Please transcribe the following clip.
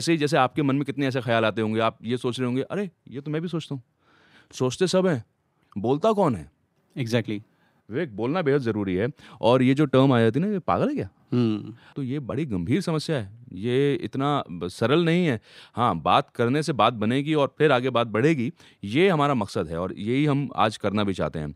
ही जैसे आपके मन में कितने ऐसे ख्याल आते होंगे आप ये सोच रहे होंगे अरे ये तो मैं भी सोचता हूँ सोचते सब हैं बोलता कौन है एग्जैक्टली exactly. विवेक बोलना बेहद ज़रूरी है और ये जो टर्म आ जाती है ना ये पागल है क्या तो ये बड़ी गंभीर समस्या है ये इतना सरल नहीं है हाँ बात करने से बात बनेगी और फिर आगे बात बढ़ेगी ये हमारा मकसद है और यही हम आज करना भी चाहते हैं